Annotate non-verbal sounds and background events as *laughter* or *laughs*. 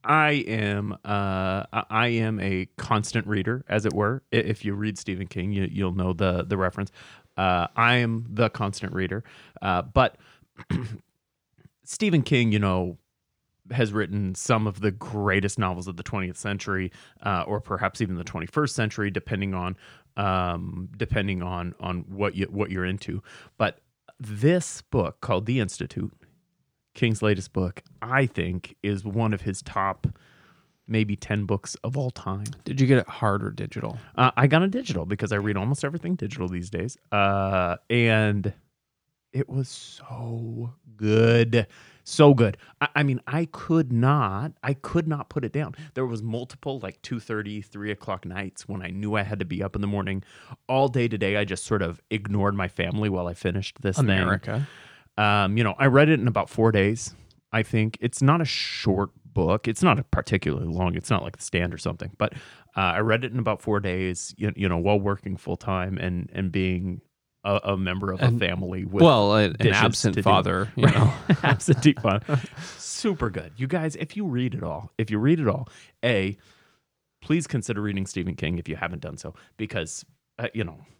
I am uh, I am a constant reader, as it were. If you read Stephen King, you, you'll know the the reference. Uh, I am the constant reader, uh, but *clears throat* Stephen King, you know, has written some of the greatest novels of the 20th century, uh, or perhaps even the 21st century, depending on um, depending on, on what you what you're into. But this book called The Institute. King's latest book, I think, is one of his top maybe 10 books of all time. Did you get it hard or digital? Uh, I got a digital because I read almost everything digital these days. Uh, and it was so good. So good. I, I mean, I could not, I could not put it down. There was multiple like 2:30, 3 o'clock nights when I knew I had to be up in the morning all day today. I just sort of ignored my family while I finished this America. thing. America. Um, you know, I read it in about 4 days, I think. It's not a short book. It's not a particularly long. It's not like the stand or something. But uh I read it in about 4 days, you, you know, while working full-time and and being a, a member of and, a family with well, a, an absent father, do, you know. Absent *laughs* father. *laughs* *laughs* Super good. You guys, if you read it all, if you read it all, a please consider reading Stephen King if you haven't done so because uh, you know